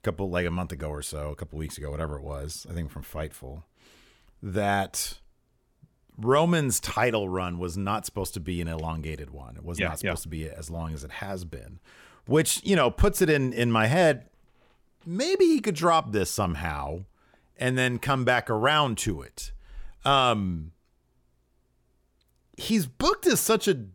couple like a month ago or so, a couple weeks ago, whatever it was. I think from Fightful that Roman's title run was not supposed to be an elongated one. It was yeah, not supposed yeah. to be as long as it has been. Which, you know, puts it in in my head, Maybe he could drop this somehow and then come back around to it. Um He's booked as such a